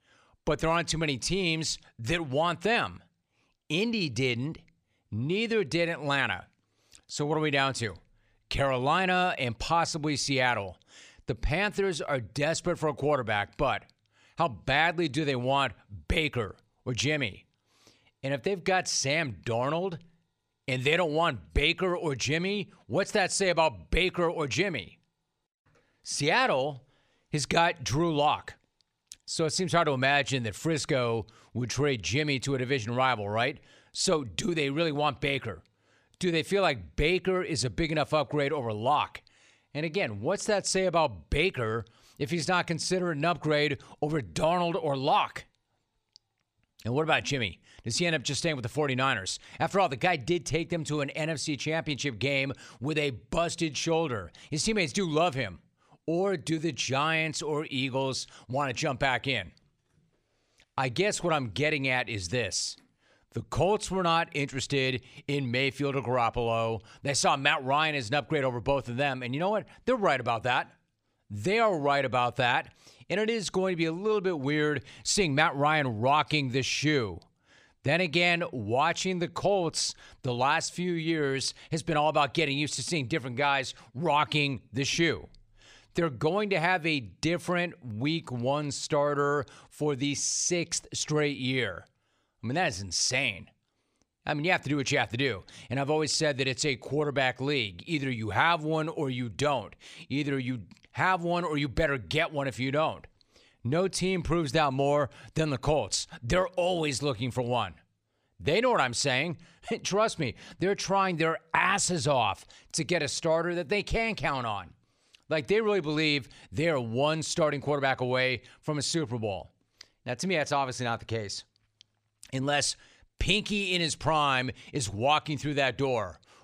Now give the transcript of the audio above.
but there aren't too many teams that want them. Indy didn't, neither did Atlanta. So, what are we down to? Carolina and possibly Seattle. The Panthers are desperate for a quarterback, but how badly do they want Baker or Jimmy? And if they've got Sam Darnold and they don't want Baker or Jimmy, what's that say about Baker or Jimmy? Seattle has got Drew Locke. So it seems hard to imagine that Frisco would trade Jimmy to a division rival, right? So do they really want Baker? Do they feel like Baker is a big enough upgrade over Locke? And again, what's that say about Baker if he's not considering an upgrade over Darnold or Locke? And what about Jimmy? Does he end up just staying with the 49ers? After all, the guy did take them to an NFC championship game with a busted shoulder. His teammates do love him. Or do the Giants or Eagles want to jump back in? I guess what I'm getting at is this the Colts were not interested in Mayfield or Garoppolo. They saw Matt Ryan as an upgrade over both of them. And you know what? They're right about that. They are right about that. And it is going to be a little bit weird seeing Matt Ryan rocking the shoe. Then again, watching the Colts the last few years has been all about getting used to seeing different guys rocking the shoe. They're going to have a different week one starter for the sixth straight year. I mean, that is insane. I mean, you have to do what you have to do. And I've always said that it's a quarterback league. Either you have one or you don't. Either you have one or you better get one if you don't. No team proves that more than the Colts. They're always looking for one. They know what I'm saying. Trust me, they're trying their asses off to get a starter that they can count on. Like they really believe they're one starting quarterback away from a Super Bowl. Now to me that's obviously not the case. Unless Pinky in his prime is walking through that door